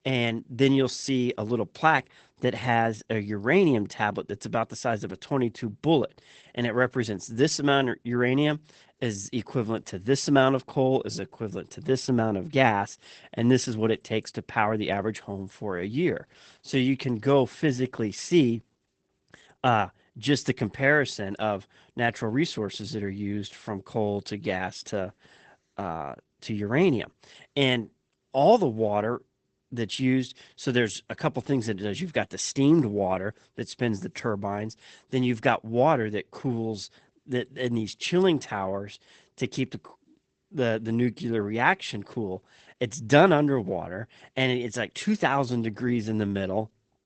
and then you'll see a little plaque that has a uranium tablet that's about the size of a 22 bullet and it represents this amount of uranium is equivalent to this amount of coal is equivalent to this amount of gas and this is what it takes to power the average home for a year so you can go physically see uh just the comparison of natural resources that are used from coal to gas to, uh, to uranium. And all the water that's used, so there's a couple things that it does. You've got the steamed water that spins the turbines, then you've got water that cools in that, these chilling towers to keep the, the, the nuclear reaction cool. It's done underwater and it's like 2,000 degrees in the middle.